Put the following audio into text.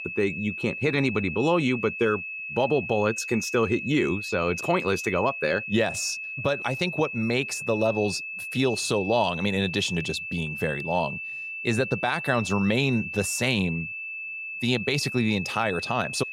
but they you can't hit anybody below you but they're bubble bullets can still hit you so it's pointless to go up there. Yes, but I think what makes the levels feel so long, I mean in addition to just being very long, is that the backgrounds remain the same the basically the entire time. So